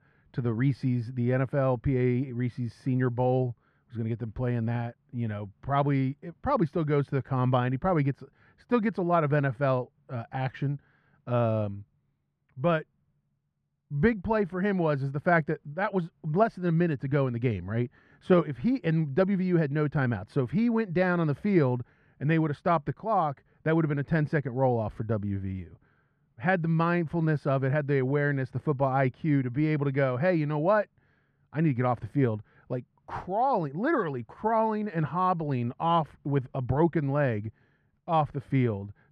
to the Reese's the NFL PA Reese's Senior Bowl. He's going to get them playing that, you know, probably it probably still goes to the combine. He probably gets still gets a lot of NFL uh, action. Um, But big play for him was is the fact that that was less than a minute to go in the game. Right. So if he and WVU had no timeout. So if he went down on the field and they would have stopped the clock, that would have been a 10 second roll off for WVU. Had the mindfulness of it, had the awareness, the football IQ to be able to go, hey, you know what? I need to get off the field like crawling literally crawling and hobbling off with a broken leg off the field